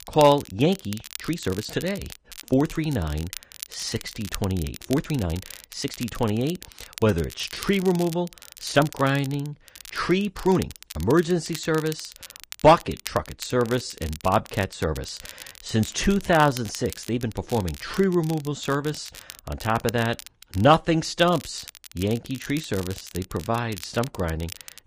call Yankee Tree Service today, 439 6028. 439 6028, whether it's tree removal, stump grinding, tree pruning, emergency service, bucket truck service, and bobcat service. Since 2006, they've been performing tree removal service. On top of that, nothing stumps yankee tree service they provide stump grinding